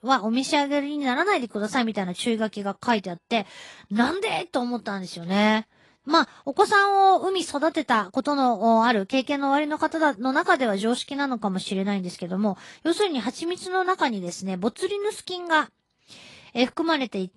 はお召し上がりにならないでくださいみたいな注意書きが書いてあって「なんで?」と思ったんですよね。まあ、お子さんを海育てたことのある経験の終わりの方だの中では常識なのかもしれないんですけども要するにハチミツの中にですねボツリヌス菌がえ含まれてい